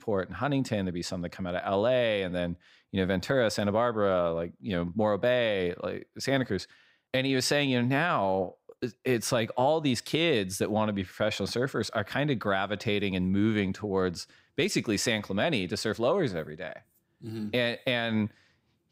and Huntington. There'd be some that come out of LA and then, you know, Ventura, Santa Barbara, like, you know, Morro Bay, like Santa Cruz. And he was saying, you know, now it's like all these kids that want to be professional surfers are kind of gravitating and moving towards basically San Clemente to surf lowers every day. Mm-hmm. And, and,